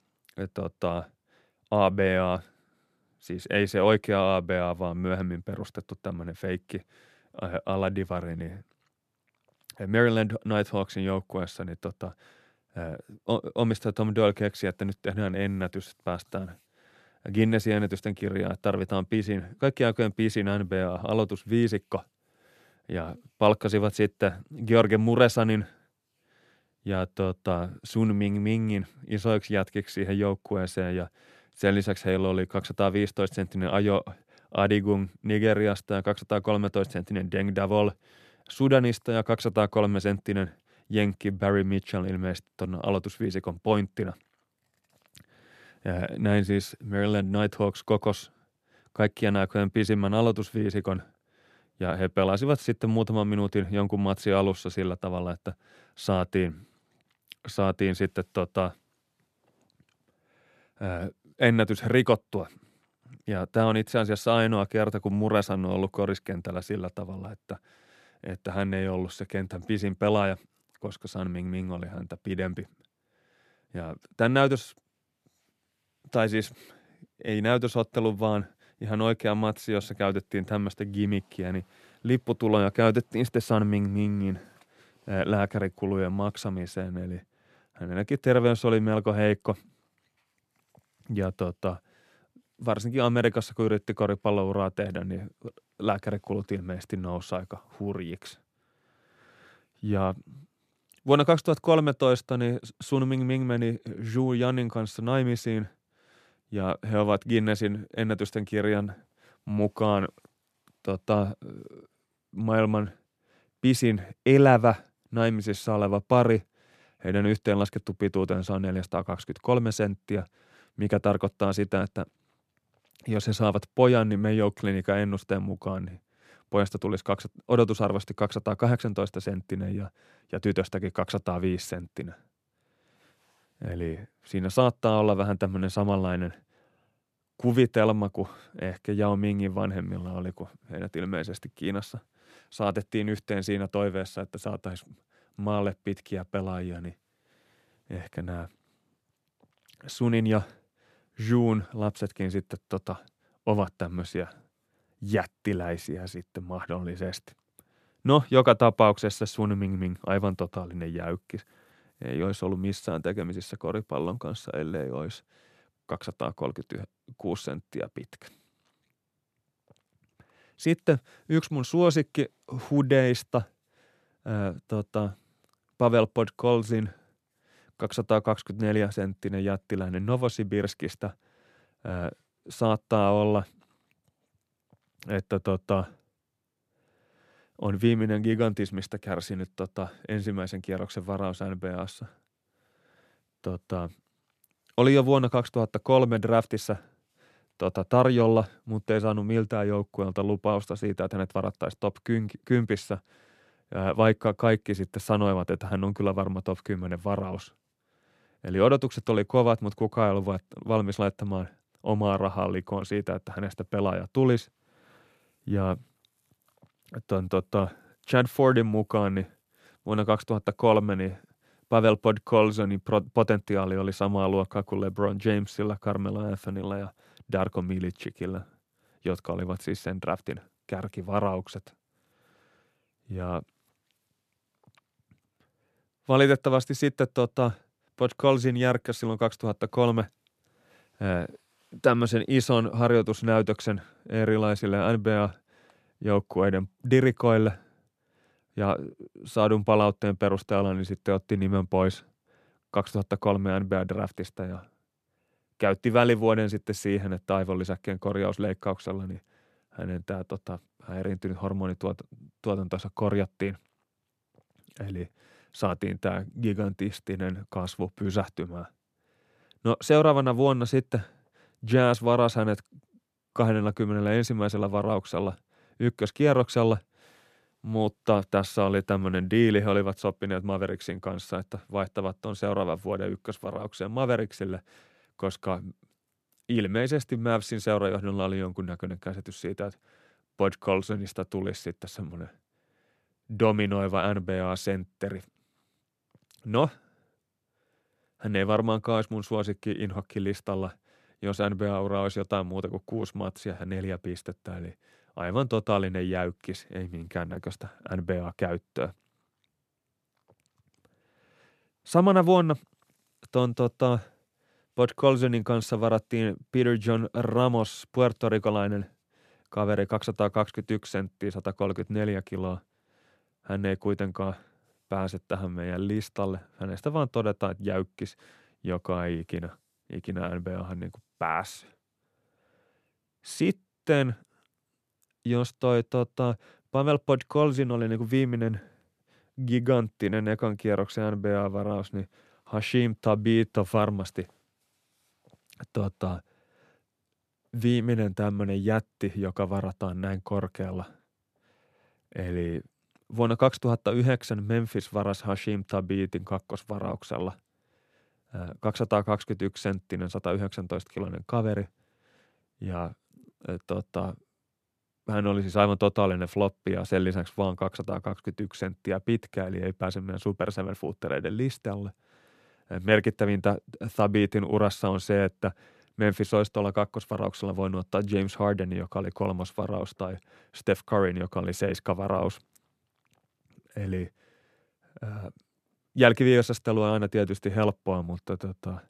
tuota, ABA, siis ei se oikea ABA, vaan myöhemmin perustettu tämmöinen feikki aladivari, divari, niin Maryland Nighthawksin joukkuessa niin tuota, o- omistaja Tom Doyle keksi, että nyt tehdään ennätys, että päästään Guinnessin ennätysten kirjaan, että tarvitaan pisin, kaikki pisin NBA-aloitusviisikko, ja palkkasivat sitten George Muresanin ja tuota Sun Ming Mingin isoiksi jätkiksi siihen joukkueeseen. Ja sen lisäksi heillä oli 215 senttinen Ajo Adigun Nigeriasta ja 213 senttinen Deng Davol Sudanista ja 203 senttinen Jenkki Barry Mitchell ilmeisesti tuon aloitusviisikon pointtina. Ja näin siis Maryland Nighthawks kokos kaikkien aikojen pisimmän aloitusviisikon ja he pelasivat sitten muutaman minuutin jonkun matsi alussa sillä tavalla, että saatiin saatiin sitten tota, ää, ennätys rikottua. Ja tämä on itse asiassa ainoa kerta, kun Muresan on ollut koriskentällä sillä tavalla, että, että, hän ei ollut se kentän pisin pelaaja, koska San Ming Ming oli häntä pidempi. Ja tän näytös, tai siis ei näytösottelu, vaan ihan oikea matsi, jossa käytettiin tämmöistä gimikkiä. niin lipputuloja käytettiin sitten San Ming Mingin lääkärikulujen maksamiseen, eli – Hänenkin terveys oli melko heikko ja tota, varsinkin Amerikassa, kun yritti koripallouraa tehdä, niin lääkärikulut ilmeisesti nousi aika hurjiksi. Ja vuonna 2013 niin Sun Ming Ming meni Zhu Yanin kanssa naimisiin ja he ovat Guinnessin ennätysten kirjan mukaan tota, maailman pisin elävä naimisissa oleva pari. Heidän yhteenlaskettu pituutensa on 423 senttiä, mikä tarkoittaa sitä, että jos he saavat pojan, niin meidän klinikan ennusteen mukaan, niin pojasta tulisi odotusarvosti 218 senttinen ja, ja tytöstäkin 205 senttinen. Eli siinä saattaa olla vähän tämmöinen samanlainen kuvitelma kuin ehkä Jao Mingin vanhemmilla oli, kun heidät ilmeisesti Kiinassa saatettiin yhteen siinä toiveessa, että saataisiin maalle pitkiä pelaajia, niin ehkä nämä Sunin ja Juun lapsetkin sitten tota, ovat tämmöisiä jättiläisiä sitten mahdollisesti. No, joka tapauksessa Sun Ming aivan totaalinen jäykki. Ei olisi ollut missään tekemisissä koripallon kanssa, ellei olisi 236 senttiä pitkä. Sitten yksi mun suosikki hudeista, ää, tota, Pavel Podkolzin, 224-senttinen jättiläinen Novosibirskistä, saattaa olla, että tota, on viimeinen gigantismista kärsinyt tota, ensimmäisen kierroksen varaus NBAssa. Tota, oli jo vuonna 2003 draftissa tota, tarjolla, mutta ei saanut miltään joukkueelta lupausta siitä, että hänet varattaisiin top-10, ky- vaikka kaikki sitten sanoivat, että hän on kyllä varma top 10 varaus. Eli odotukset oli kovat, mutta kukaan ei ollut valmis laittamaan omaa rahaa likoon siitä, että hänestä pelaaja tulisi. Ja tuon, tuota, Chad Fordin mukaan niin vuonna 2003 niin Pavel Podkolsonin potentiaali oli samaa luokkaa kuin LeBron Jamesilla, Carmelo Anthonylla ja Darko Milicikillä, jotka olivat siis sen draftin kärkivaraukset. Ja Valitettavasti sitten tota, Bosch silloin 2003 tämmöisen ison harjoitusnäytöksen erilaisille NBA-joukkueiden dirikoille ja saadun palautteen perusteella niin sitten otti nimen pois 2003 NBA-draftista ja käytti välivuoden sitten siihen, että aivonlisäkkeen korjausleikkauksella niin hänen tämä tota, häiriintynyt hormonituot- tuotantossa korjattiin. Eli Saatiin tämä gigantistinen kasvu pysähtymään. No seuraavana vuonna sitten Jazz varasi hänet 21. varauksella ykköskierroksella, mutta tässä oli tämmöinen diili. He olivat sopineet Maveriksin kanssa, että vaihtavat tuon seuraavan vuoden ykkösvaraukseen Maveriksille, koska ilmeisesti Mavsin seurajohdolla oli jonkunnäköinen käsitys siitä, että Bud Colsonista tulisi sitten semmoinen dominoiva NBA-sentteri. No, hän ei varmaan olisi mun suosikki inhokkin listalla, jos NBA-ura olisi jotain muuta kuin kuusi matsia ja neljä pistettä, eli aivan totaalinen jäykkis, ei minkään näköistä NBA-käyttöä. Samana vuonna tuon tota, Bud Colsonin kanssa varattiin Peter John Ramos, Puerto puertorikolainen kaveri, 221 senttiä, 134 kiloa. Hän ei kuitenkaan pääse tähän meidän listalle. Hänestä vaan todetaan, että jäykkis, joka ei ikinä, ikinä NBAhan niin päässyt. Sitten, jos toi tota, Pavel Podkolzin oli niin kuin viimeinen giganttinen ekan kierroksen NBA-varaus, niin Hashim Tabito varmasti tota, viimeinen tämmöinen jätti, joka varataan näin korkealla. Eli vuonna 2009 Memphis varas Hashim Tabitin kakkosvarauksella. 221 senttinen, 119 kiloinen kaveri. Ja, e, tota, hän oli siis aivan totaalinen floppi ja sen lisäksi vaan 221 senttiä pitkä, eli ei pääse meidän Super Seven Footereiden listalle. Merkittävintä Thabitin urassa on se, että Memphis olisi tuolla kakkosvarauksella voinut ottaa James Hardeni, joka oli kolmosvaraus, tai Steph Curryn, joka oli seiskavaraus, Eli äh, jälkiviikossastelu on aina tietysti helppoa, mutta tota,